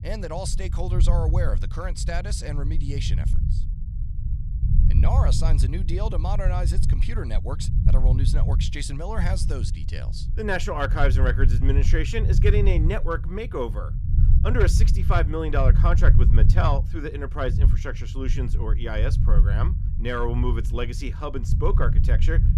and that all stakeholders are aware of the current status and remediation efforts. And NARA signs a new deal to modernize its computer networks. Federal News Network's Jason Miller has those details. The National Archives and Records Administration is getting a network makeover. Under a $65 million contract with Mattel through the Enterprise Infrastructure Solutions, or EIS program, NARA will move its legacy hub and spoke architecture